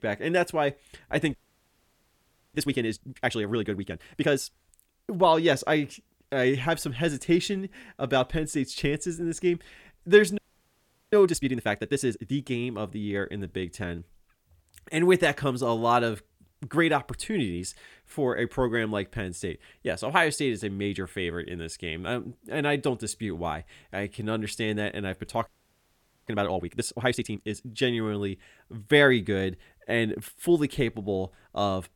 back. And that's why I think this weekend is actually a really good weekend because while well, yes, I, I have some hesitation about Penn State's chances in this game. There's no disputing the fact that this is the game of the year in the Big Ten. And with that comes a lot of great opportunities for a program like Penn State. Yes, Ohio State is a major favorite in this game. And I don't dispute why. I can understand that. And I've been talking about it all week. This Ohio State team is genuinely very good and fully capable of. Of